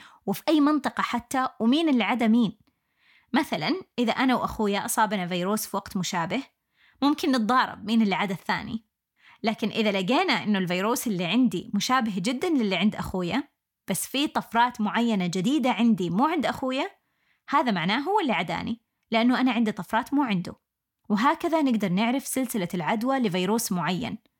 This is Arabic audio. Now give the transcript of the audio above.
وفي اي منطقه حتى ومين اللي عدى مين مثلا اذا انا واخويا اصابنا فيروس في وقت مشابه ممكن نتضارب مين اللي عاد الثاني لكن إذا لقينا إنه الفيروس اللي عندي مشابه جدا للي عند أخويا بس في طفرات معينة جديدة عندي مو عند أخويا هذا معناه هو اللي عداني لأنه أنا عندي طفرات مو عنده وهكذا نقدر نعرف سلسلة العدوى لفيروس معين